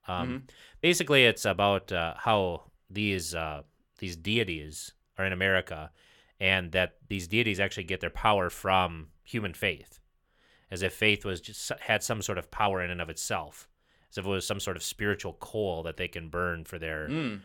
mm-hmm. basically it's about uh, how these uh, these deities are in america and that these deities actually get their power from human faith as if faith was just had some sort of power in and of itself as if it was some sort of spiritual coal that they can burn for their mm.